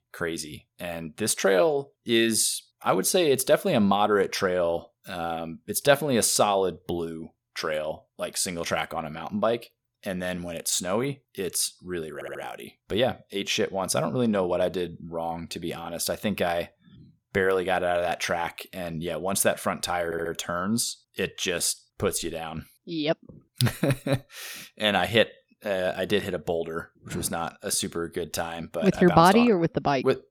crazy and this trail is i would say it's definitely a moderate trail Um, it's definitely a solid blue trail like single track on a mountain bike and then when it's snowy it's really rowdy but yeah ate shit once i don't really know what i did wrong to be honest i think i barely got out of that track and yeah once that front tire turns it just puts you down yep and i hit uh, i did hit a boulder which was not a super good time but with your body or with the bike with